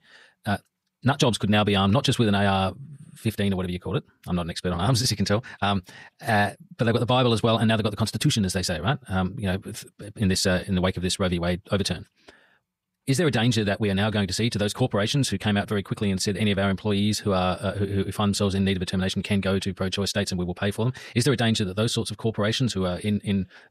Uh, nut jobs could now be armed, not just with an AR 15 or whatever you call it. I'm not an expert on arms, as you can tell. Um, uh, but they've got the Bible as well, and now they've got the Constitution, as they say, right? Um, you know, in, this, uh, in the wake of this Roe v. Wade overturn. Is there a danger that we are now going to see to those corporations who came out very quickly and said any of our employees who are uh, who, who find themselves in need of a termination can go to pro-choice states and we will pay for them? Is there a danger that those sorts of corporations who are in in